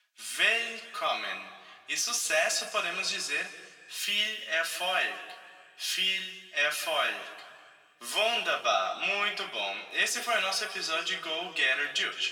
Willkommen. E sucesso, podemos dizer: Viel Erfolg. Viel Erfolg. Wunderbar! Muito bom! Esse foi o nosso episódio Go-Getter de